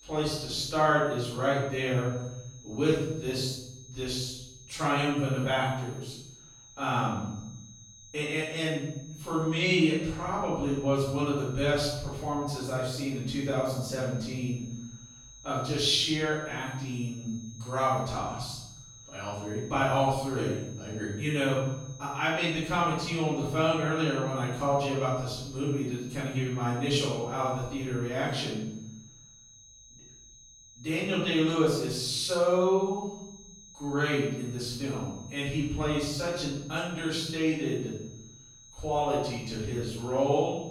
place to start is right there, with this this triumvirate of actors, um, and for me, it probably was one of the best performances I've seen in 2017 of just sheer acting gravitas by all three by all three yeah, i agree you know i made the comment to you on the phone earlier when i called you about this movie to kind of give you my initial out of the theater reaction daniel day-lewis is so great in this film and he plays such an understated quality to his role